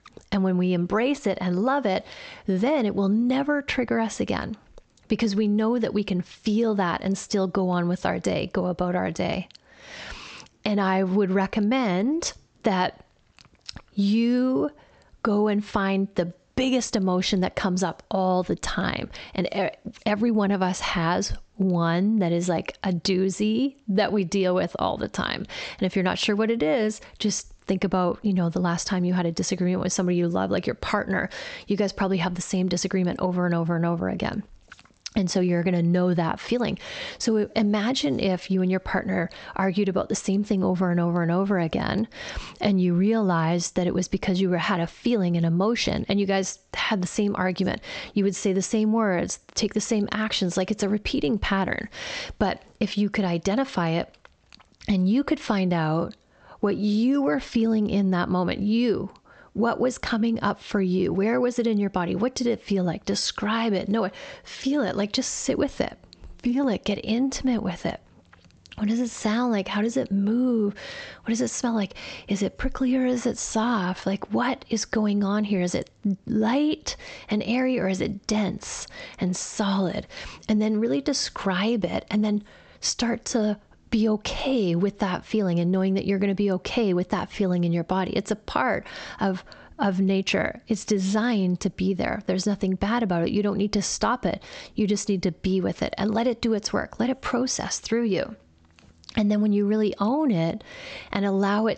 and when we embrace it and love it then it will never trigger us again because we know that we can feel that and still go on with our day go about our day and i would recommend that you go and find the biggest emotion that comes up all the time and every one of us has one that is like a doozy that we deal with all the time and if you're not sure what it is just think about you know the last time you had a disagreement with somebody you love like your partner you guys probably have the same disagreement over and over and over again and so you're going to know that feeling. So imagine if you and your partner argued about the same thing over and over and over again, and you realized that it was because you had a feeling, an emotion, and you guys had the same argument. You would say the same words, take the same actions, like it's a repeating pattern. But if you could identify it and you could find out what you were feeling in that moment, you. What was coming up for you? Where was it in your body? What did it feel like? Describe it. Know it. Feel it. Like just sit with it. Feel it. Get intimate with it. What does it sound like? How does it move? What does it smell like? Is it prickly or is it soft? Like what is going on here? Is it light and airy or is it dense and solid? And then really describe it and then start to be okay with that feeling and knowing that you're going to be okay with that feeling in your body. It's a part of of nature. It's designed to be there. There's nothing bad about it. You don't need to stop it. You just need to be with it and let it do its work. Let it process through you. And then when you really own it and allow